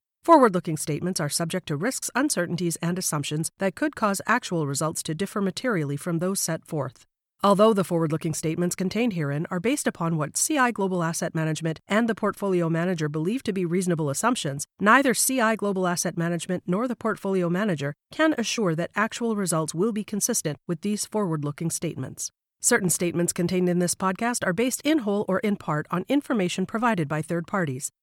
Forward looking statements are subject to risks, uncertainties, and assumptions that could cause actual results to differ materially from those set forth. Although the forward looking statements contained herein are based upon what CI Global Asset Management and the portfolio manager believe to be reasonable assumptions, neither CI Global Asset Management nor the portfolio manager can assure that actual results will be consistent with these forward looking statements. Certain statements contained in this podcast are based in whole or in part on information provided by third parties,